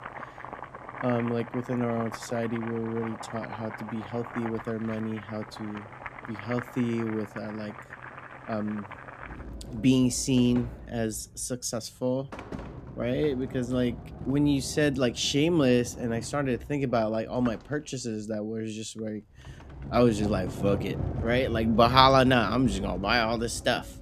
um, like within our own society, we were really taught how to be healthy with our money, how to be healthy with our like, um being seen as successful, right? Because like when you said like shameless and I started to think about like all my purchases that was just like I was just like fuck it. Right? Like Bahala nah, I'm just gonna buy all this stuff.